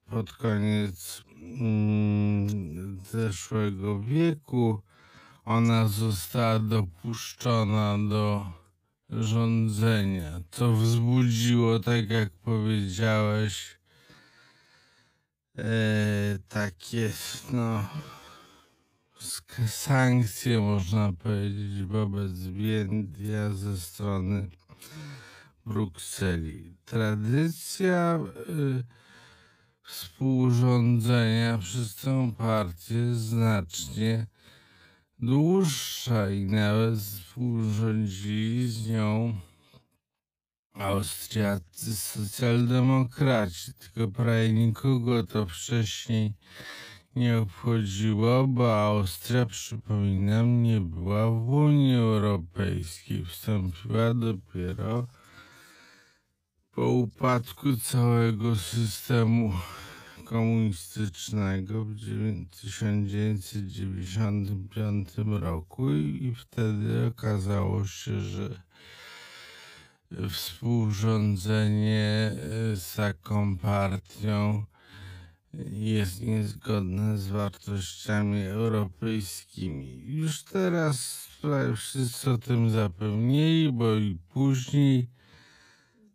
pod koniec zeszłego wieku ona została dopuszczona do rządzenia. To wzbudziło, tak jak powiedziałeś, takie... No, Sankcje można powiedzieć wobec Bindia ze strony Brukseli. Tradycja y, współrządzenia przez tę partię jest znacznie dłuższa i nawet współrządzili z nią Austriacy socjaldemokraci. Tylko prawie nikogo to wcześniej nie obchodziło, bo Austria, przypominam, nie była w Unii Europejskiej. Wstąpiła dopiero po upadku całego systemu komunistycznego w 1995 roku, i, i wtedy okazało się, że Współrządzenie z taką partią jest niezgodne z wartościami europejskimi. Już teraz wszyscy o tym zapewnili, bo i później